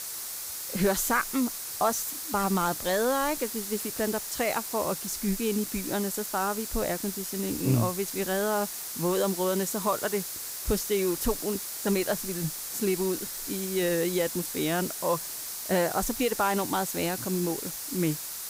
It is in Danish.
hører sammen, også bare meget bredere. Ikke? Hvis, hvis vi planter op træer for at give skygge ind i byerne, så sparer vi på airconditioningen mm. og hvis vi redder vådområderne, så holder det på co 2 som ellers ville slippe ud i, øh, i atmosfæren. Og, øh, og så bliver det bare enormt meget sværere at komme i mål med